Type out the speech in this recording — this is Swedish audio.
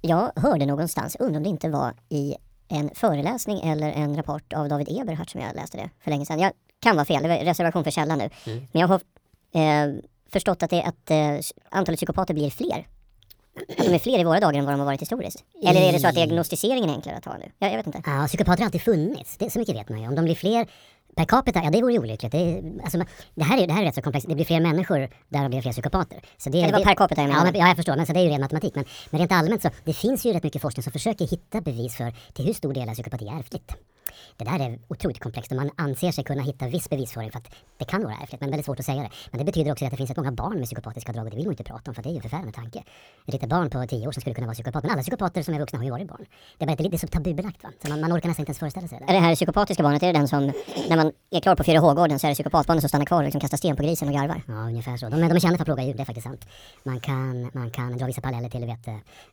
Jag hörde någonstans, undrar om det inte var i en föreläsning eller en rapport av David Eberhardt som jag läste det för länge sedan. Jag kan vara fel, det var reservation för källa nu. Mm. Men jag har eh, förstått att, det är att eh, antalet psykopater blir fler att de är fler i våra dagar än vad de har varit historiskt. Eller är det så att diagnostiseringen är enklare att ta nu? Jag, jag vet inte. Ja, psykopater har alltid funnits. Det, så mycket vet man ju. Om de blir fler per capita, ja det vore ju olyckligt. Det, alltså, det, här, är, det här är rätt så komplext. Det blir fler människor. Där har det blivit fler psykopater. Så det det var per capita jag menade. Ja, men, ja, jag förstår. Men, så det är ju ren matematik. Men, men rent allmänt så, det finns ju rätt mycket forskning som försöker hitta bevis för till hur stor del är psykopati är ärftligt. Det där är otroligt komplext och man anser sig kunna hitta viss bevisföring för att det kan vara ärftligt. Men det är väldigt svårt att säga det. Men det betyder också att det finns rätt många barn med psykopatiska drag och det vill man ju inte prata om för det är ju en förfärande tanke. Ett litet barn på tio år som skulle kunna vara psykopat. Men alla psykopater som är vuxna har ju varit barn. Det är, bara det är så tabubelagt va. Så man, man orkar nästan inte ens föreställa sig det. Där. Är Det här psykopatiska barnet, är det den som... När man är klar på fyra hågården så är det psykopatbarnet som stannar kvar och liksom kastar sten på grisen och garvar? Ja, ungefär så. De, de är kända för att plåga djur, det är faktiskt sant. Man kan, man kan dra vissa paralleller till, att vet